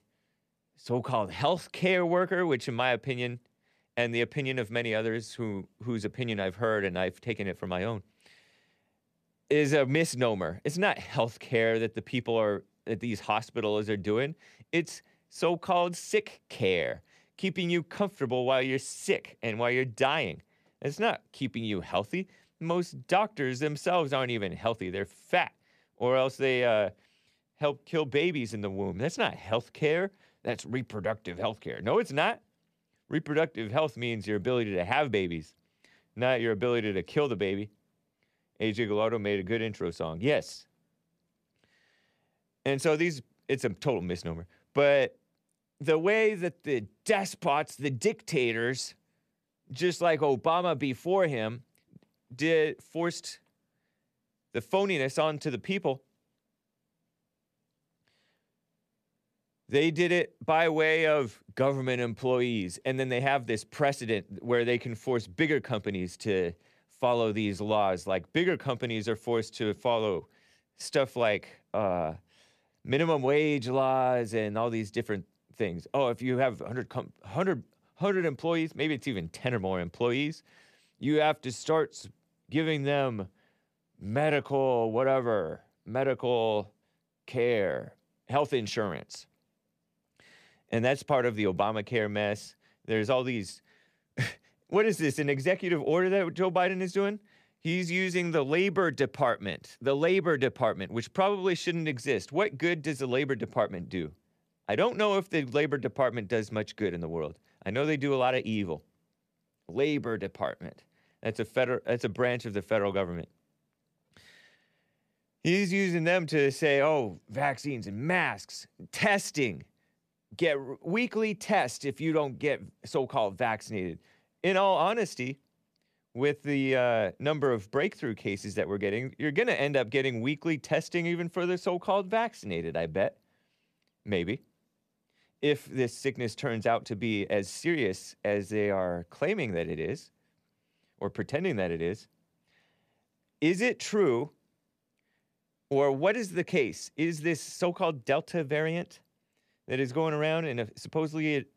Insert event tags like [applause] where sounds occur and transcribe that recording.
so-called healthcare worker which in my opinion and the opinion of many others who, whose opinion I've heard and I've taken it for my own is a misnomer. It's not healthcare that the people are at these hospitals are doing. It's so-called sick care. Keeping you comfortable while you're sick and while you're dying. It's not keeping you healthy. Most doctors themselves aren't even healthy. They're fat, or else they uh, help kill babies in the womb. That's not health care. That's reproductive health care. No, it's not. Reproductive health means your ability to have babies, not your ability to kill the baby. A.J. Gallardo made a good intro song. Yes. And so these, it's a total misnomer. But the way that the despots, the dictators, just like Obama before him did, forced the phoniness onto the people. They did it by way of government employees. And then they have this precedent where they can force bigger companies to follow these laws. Like bigger companies are forced to follow stuff like uh, minimum wage laws and all these different things. Oh, if you have 100, 100, com- 100- 100 employees, maybe it's even 10 or more employees, you have to start giving them medical whatever, medical care, health insurance. And that's part of the Obamacare mess. There's all these, [laughs] what is this, an executive order that Joe Biden is doing? He's using the Labor Department, the Labor Department, which probably shouldn't exist. What good does the Labor Department do? I don't know if the Labor Department does much good in the world. I know they do a lot of evil. Labor Department—that's a federal—that's a branch of the federal government. He's using them to say, "Oh, vaccines and masks, testing—get weekly tests if you don't get so-called vaccinated." In all honesty, with the uh, number of breakthrough cases that we're getting, you're going to end up getting weekly testing even for the so-called vaccinated. I bet, maybe. If this sickness turns out to be as serious as they are claiming that it is or pretending that it is, is it true or what is the case? Is this so called Delta variant that is going around and supposedly